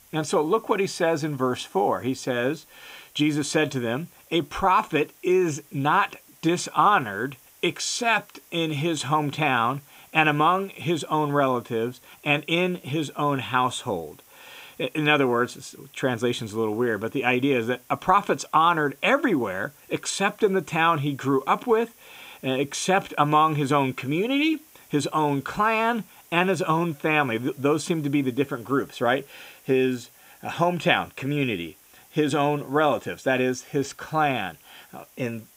And so look what he says in verse four. He says, Jesus said to them, A prophet is not Dishonored except in his hometown and among his own relatives and in his own household. In other words, translation's a little weird, but the idea is that a prophet's honored everywhere except in the town he grew up with, except among his own community, his own clan, and his own family. Those seem to be the different groups, right? His hometown, community his own relatives that is his clan in